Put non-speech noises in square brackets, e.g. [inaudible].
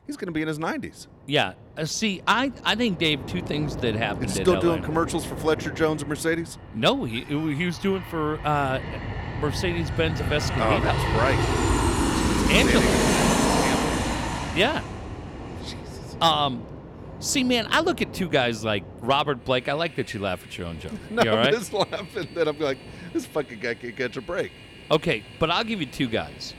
he's going to be in his 90s. Yeah, uh, see, I, I think Dave. Two things that happened. he Still in LA. doing commercials for Fletcher Jones and Mercedes. No, he he was doing for uh, Mercedes Benz of Escondido. Oh, that's right. Jesus, Angela San Diego connection. Damn it, Angela. Yeah. Jesus. Um, see, man, I look at two guys like Robert Blake. I like that you laugh at your own joke. You [laughs] no, I'm just right? laughing. then I'm like this fucking guy can't catch a break. Okay, but I'll give you two guys: